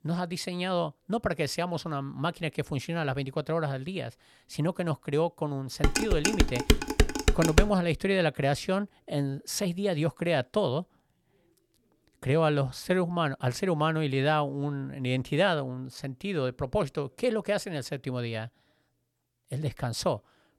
nos ha diseñado no para que seamos una máquina que funciona las 24 horas al día, sino que nos creó con un sentido de límite. Cuando vemos la historia de la creación, en seis días Dios crea todo. Creó al ser humano y le da un, una identidad, un sentido de propósito. ¿Qué es lo que hace en el séptimo día? Él descansó.